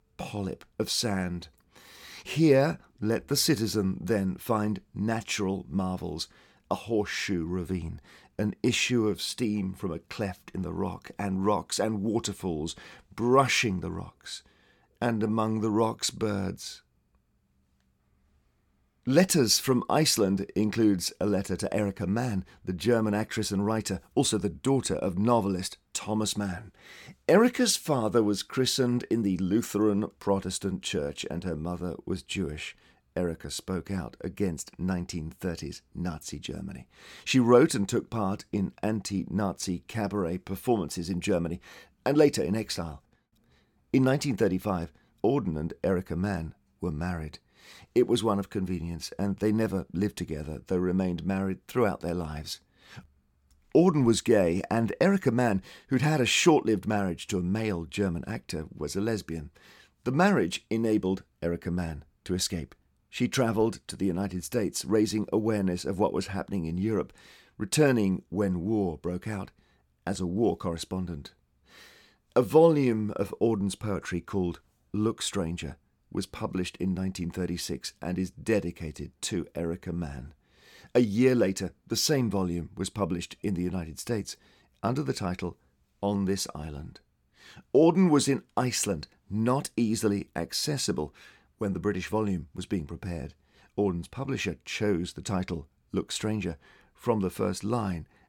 polyp of sand. Here let the citizen then find natural marvels, a horseshoe ravine, an issue of steam from a cleft in the rock, and rocks and waterfalls, brushing the rocks, and among the rocks, birds. Letters from Iceland includes a letter to Erika Mann, the German actress and writer, also the daughter of novelist Thomas Mann. Erika's father was christened in the Lutheran Protestant Church and her mother was Jewish. Erika spoke out against 1930s Nazi Germany. She wrote and took part in anti-Nazi cabaret performances in Germany and later in exile. In 1935, Auden and Erika Mann were married. It was one of convenience, and they never lived together, though remained married throughout their lives. Auden was gay, and Erica Mann, who'd had a short lived marriage to a male German actor, was a lesbian. The marriage enabled Erica Mann to escape. She travelled to the United States, raising awareness of what was happening in Europe, returning when war broke out, as a war correspondent. A volume of Auden's poetry called Look Stranger, was published in 1936 and is dedicated to erica mann a year later the same volume was published in the united states under the title on this island auden was in iceland not easily accessible when the british volume was being prepared auden's publisher chose the title look stranger from the first line